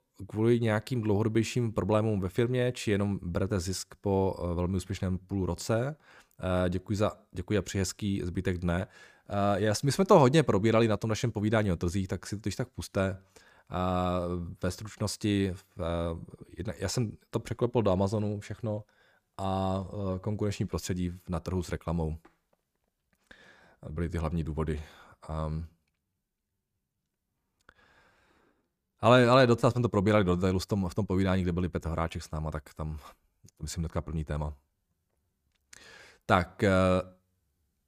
kvůli nějakým dlouhodobějším problémům ve firmě, či jenom berete zisk po velmi úspěšném půl roce. Děkuji, za, děkuji a při hezký zbytek dne. Já, my jsme to hodně probírali na tom našem povídání o trzích, tak si to ještě tak puste. ve stručnosti, já jsem to překlepl do Amazonu všechno a konkurenční prostředí na trhu s reklamou. Byly ty hlavní důvody. Ale, ale docela jsme to probírali do detailu v tom povídání, kde byli Petr Hráček s náma, tak tam to myslím dneska první téma. Tak,